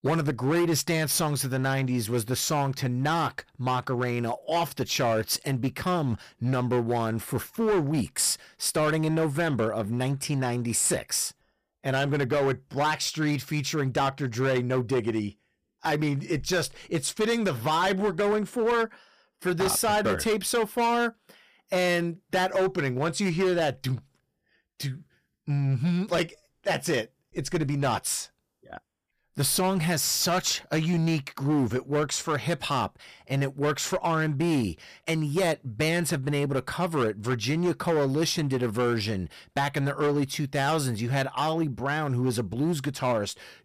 one of the greatest dance songs of the nineties was the song to knock Macarena off the charts and become number one for four weeks, starting in November of nineteen ninety-six. And I'm gonna go with Black Street featuring Dr. Dre, no diggity. I mean, it just it's fitting the vibe we're going for for this ah, side the of the tape so far. And that opening, once you hear that do, do mm-hmm, like that's it. It's gonna be nuts the song has such a unique groove it works for hip-hop and it works for r&b and yet bands have been able to cover it virginia coalition did a version back in the early 2000s you had ollie brown who is a blues guitarist